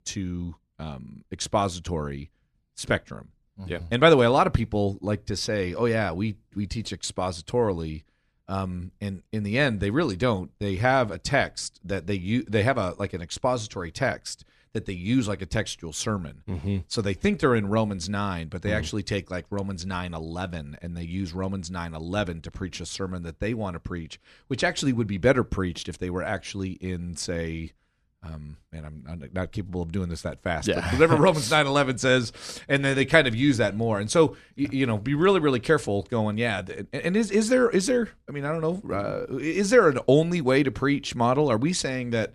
to um, expository spectrum. Yeah. Mm-hmm. And by the way, a lot of people like to say, oh yeah, we we teach expository, um, and in the end, they really don't. They have a text that they they have a like an expository text that they use like a textual sermon mm-hmm. so they think they're in romans 9 but they mm-hmm. actually take like romans nine eleven and they use romans nine eleven to preach a sermon that they want to preach which actually would be better preached if they were actually in say um, man i'm not capable of doing this that fast yeah. but whatever romans 9 11 says and then they kind of use that more and so you know be really really careful going yeah and is, is there is there i mean i don't know uh, is there an only way to preach model are we saying that